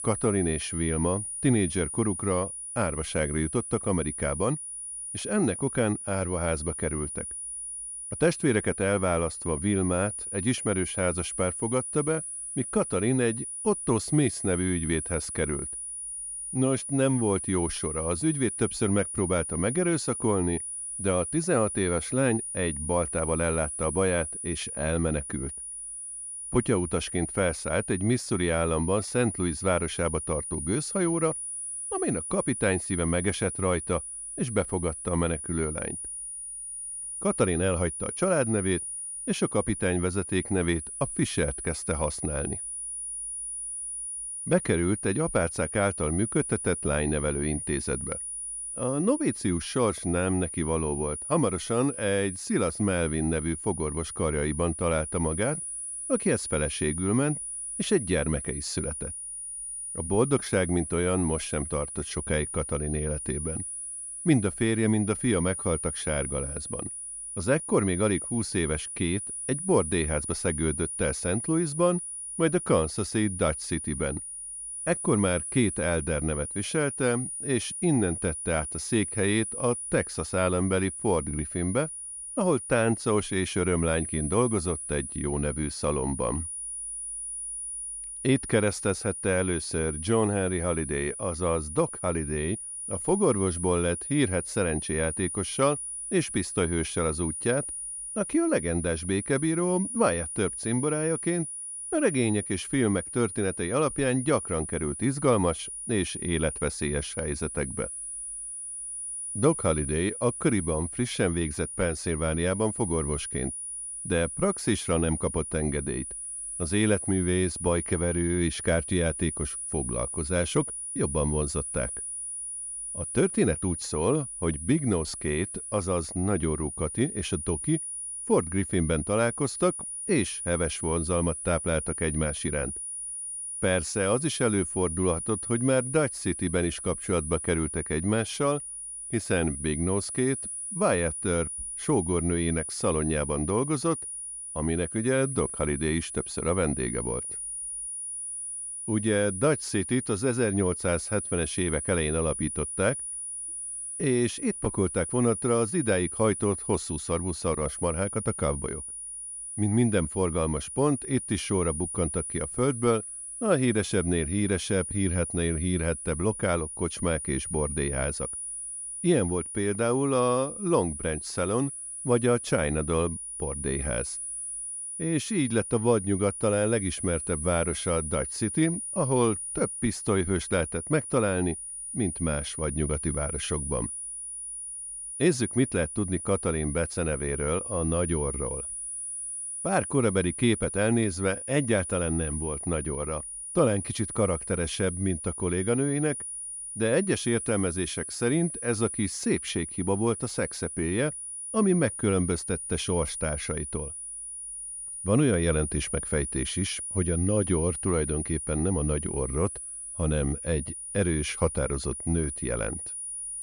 Katalin és Vilma, tinédzser korukra árvaságra jutottak Amerikában, és ennek okán árvaházba kerültek. A testvéreket elválasztva Vilmát egy ismerős házaspár fogadta be, míg Katarin egy Otto Smith nevű ügyvédhez került. Nos, nem volt jó sora, az ügyvéd többször megpróbálta megerőszakolni, de a 16 éves lány egy baltával ellátta a baját és elmenekült. Potya utasként felszállt egy Missouri államban Szent Louis városába tartó gőzhajóra, amin a kapitány szíve megesett rajta és befogadta a menekülő lányt. Katalin elhagyta a család nevét, és a kapitány vezeték nevét a Fishert kezdte használni. Bekerült egy apácák által működtetett lánynevelő intézetbe. A novícius sors nem neki való volt. Hamarosan egy Szilasz Melvin nevű fogorvos karjaiban találta magát, aki ezt feleségül ment, és egy gyermeke is született. A boldogság, mint olyan, most sem tartott sokáig Katalin életében. Mind a férje, mind a fia meghaltak sárgalázban. Az ekkor még alig húsz éves két egy bordéházba szegődött el St. Louisban, majd a Kansas City Dutch City-ben. Ekkor már két Elder nevet viselte, és innen tette át a székhelyét a Texas állambeli Fort Griffinbe, ahol táncos és örömlányként dolgozott egy jó nevű szalomban. Itt keresztezhette először John Henry Holiday, azaz Doc Holiday, a fogorvosból lett hírhet játékossal, és pisztolyhőssel az útját, aki a legendás békebíró, Wyatt több cimborájaként, a regények és filmek történetei alapján gyakran került izgalmas és életveszélyes helyzetekbe. Doc a akkoriban frissen végzett Pennsylvániában fogorvosként, de praxisra nem kapott engedélyt. Az életművész, bajkeverő és kártyajátékos foglalkozások jobban vonzották. A történet úgy szól, hogy Big Nose Kate, azaz Nagyon Rúkati és a Doki Fort Griffinben találkoztak, és heves vonzalmat tápláltak egymás iránt. Persze az is előfordulhatott, hogy már Dutch City-ben is kapcsolatba kerültek egymással, hiszen Big Nose Kate Wyatt Earp, sógornőjének szalonjában dolgozott, aminek ugye Doc is többször a vendége volt. Ugye Dutch city az 1870-es évek elején alapították, és itt pakolták vonatra az idáig hajtott hosszú szarvú szarvasmarhákat a kavbolyok. Mint minden forgalmas pont, itt is sorra bukkantak ki a földből, a híresebbnél híresebb, hírhetnél hírhettebb lokálok, kocsmák és bordéházak. Ilyen volt például a Long Branch Salon, vagy a China Doll és így lett a vadnyugat talán legismertebb városa a Dutch City, ahol több pisztolyhős lehetett megtalálni, mint más vadnyugati városokban. Nézzük, mit lehet tudni Katalin becenevéről, a nagyorról. Pár korabeli képet elnézve egyáltalán nem volt nagyorra, talán kicsit karakteresebb, mint a kolléganőinek, de egyes értelmezések szerint ez a kis szépséghiba volt a szexepéje, ami megkülönböztette sorstársaitól. Van olyan jelentés megfejtés is, hogy a nagy orr tulajdonképpen nem a nagy orrot, hanem egy erős, határozott nőt jelent.